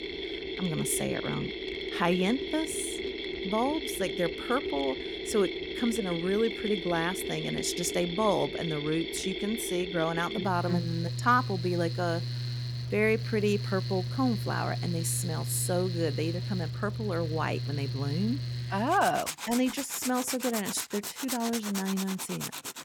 I'm gonna say it wrong. Hyanthus bulbs. Like they're purple. So it comes in a really pretty glass thing and it's just a bulb. And the roots you can see growing out the bottom, mm-hmm. and then the top will be like a very pretty purple cone flower. And they smell so good. They either come in purple or white when they bloom. Oh. And they just smell so good. And it's, they're two dollars and ninety-nine cents.